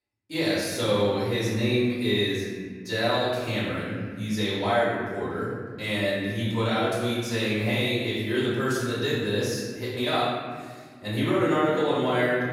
yeah so his name is dell cameron he's a wired reporter and he put out a tweet saying hey if you're the person that did this hit me up and he wrote an article on wired